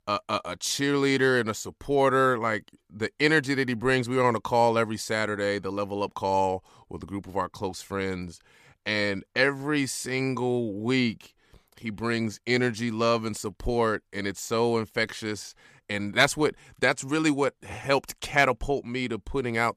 A, a, a cheerleader and a supporter, like the energy that he brings. We are on a call every Saturday, the Level Up call, with a group of our close friends, and every single week he brings energy, love, and support, and it's so infectious. And that's what—that's really what helped catapult me to putting